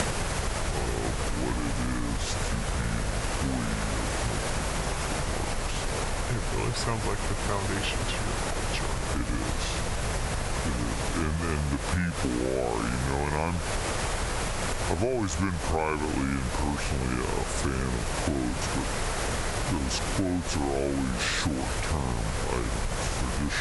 of what it is to be an employee of Mill Creek Metro parks it really sounds like the foundation to your culture it is yeah it is and and the people are you know and I'm I've always been privately and personally a fan of quotes but those quotes are always short-term items. They're just